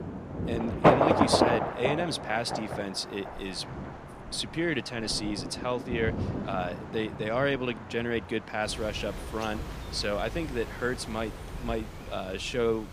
and and like you said, A and M's pass defense is. is superior to Tennessees, it's healthier. Uh they, they are able to generate good pass rush up front. So I think that Hertz might might uh, show